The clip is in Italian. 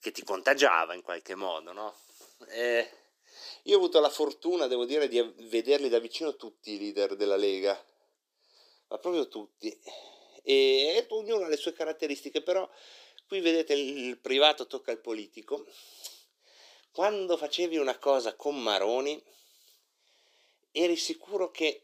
che ti contagiava in qualche modo. No? E io ho avuto la fortuna, devo dire, di vederli da vicino tutti i leader della Lega, ma proprio tutti. E ognuno ha le sue caratteristiche, però qui vedete: il privato tocca al politico, quando facevi una cosa con Maroni, eri sicuro che